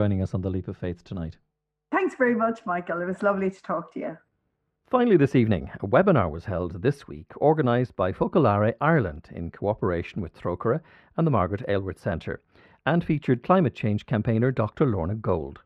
us on The Leap of Faith tonight. Thanks very much, Michael. It was lovely to talk to you. Finally, this evening, a webinar was held this week, organised by Focolare Ireland in cooperation with Throker and the Margaret Aylward Centre, and featured climate change campaigner Dr Lorna Gold.